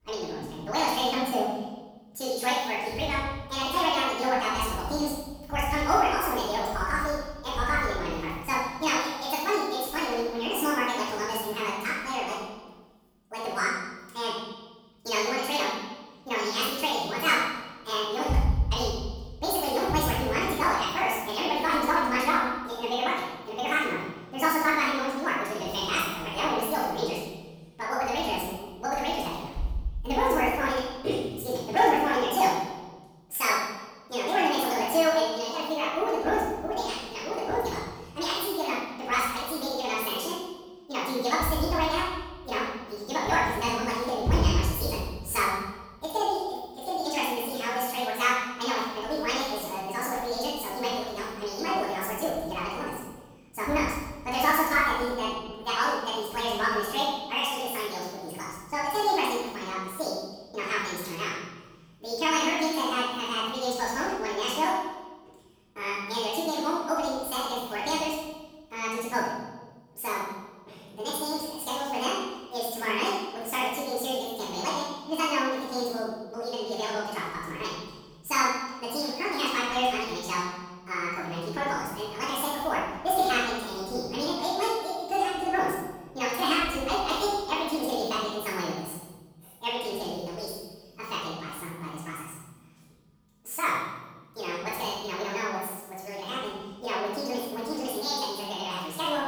I mean, the Bruins traded the Whalers traded him to to Detroit for Keith Primo, and I can tell you right now the deal worked out best for both teams. Of course, coming over and also in that deal was Paul Coffey, and Paul Coffey didn't want to be in Hartford. So you know it. It's a funny. It's funny when you when you're in a small market like Columbus and you have a top player like like Dubois, and you know you want to trade him, you know. And he has to be traded; he wants out. And the only put, pl- I mean, basically the only place where he wanted to go at first, and everybody thought he was going to Montreal in a bigger market, in a bigger hockey market. There's also talk about him going to New York, which would have been fantastic for the that would have been a steal for the Rangers. But what would the Rangers what would the Rangers have given up? And the Bruins were thrown in there. excuse me the Bruins were thrown in there too so you know they were in the mix a little bit too and you know you got to figure out who were the Bruins who were they you know who would the Bruins give up I mean I could see giving up Debrusque I could see maybe giving up Senishin. you know do you give up a Stednica right now you know you could give up York because he doesn't look like he's going to be playing that much this season so it's gonna be it's it's going to be interesting to see how this trade works out. I know I, th- I believe Line A is uh, is also a free agent, so he might be looking el- I mean, he might be looking elsewhere too to get out of Columbus. So, who knows? But there's also talk that, the, that that all the that these players involved in this trade are actually going to sign deals with these clubs. So, it's going to be interesting to find out to see, you know, how things turn out. The Carolina Hurricanes have had have had three games postponed, one in Nashville, uh, and their two game home opening set against the Florida Panthers uh, due to COVID. So, the next game scheduled for them is tomorrow night with the start of a two game series against the Tampa Bay Lightning. It is unknown if the Canes will will even be available to drop the puck tomorrow night. So the team currently has five players on the nhl uh, covid-19 protocol list and like i said before this could happen to any team i mean it, it might it, it could happen to the bruins you know it's going to happen to i i think every team is going to be affected in some way with this every team is going to be at least affected by some by this process so you know what's gonna you know we don't know what's what's really gonna happen, you know when teams are missing when teams are missing games that means they're gonna have to reschedule,